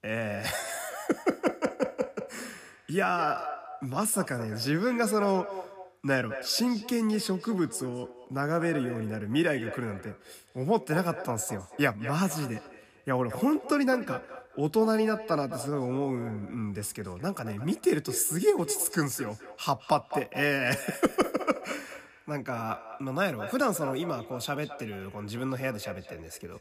ええー 。いやまさかね、自分がその、なんやろ、真剣に植物を眺めるようになる未来が来るなんて、思ってなかったんすよ。いや、マジで。いや、俺、本当になんか、大人になったなってすごい思うんですけど、なんかね、見てるとすげえ落ち着くんすよ。葉っぱって。ええー。なんか、な、ま、ん、あ、やろ。普段その今こう喋ってる、この自分の部屋で喋ってるんですけど